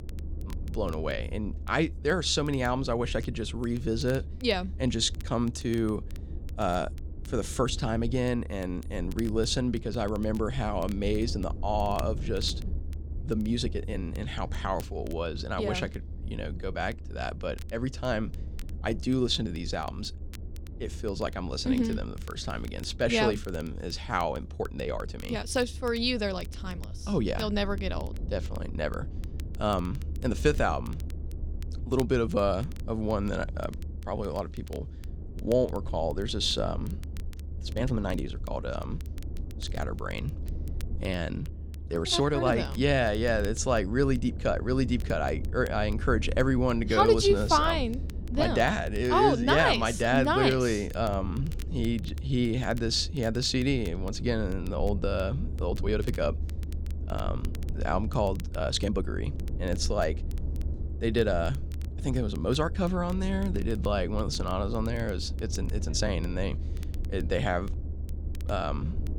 blown away and i there are so many albums i wish i could just revisit yeah and just come to uh for the first time again and and re-listen because i remember how amazed and the awe of just the music it, and and how powerful it was and i yeah. wish i could you know go back to that but every time i do listen to these albums it feels like i'm listening mm-hmm. to them the first time again especially yeah. for them is how important they are to me yeah so for you they're like timeless oh yeah they'll never get old definitely never um, and the fifth album a little bit of a uh, of one that uh, probably a lot of people won't recall there's this um this band from the 90s are called um scatterbrain and they I were sort I've of heard like of them. yeah yeah it's like really deep cut really deep cut i er, I encourage everyone to go how to did listen you to this fine my dad it, oh it was, nice. yeah, my dad nice. literally um he he had this he had the cd and once again in the old uh, the old toyota pickup um the album called uh, scam bookery and it's like they did a i think it was a mozart cover on there they did like one of the sonatas on there it was, it's it's insane and they it, they have um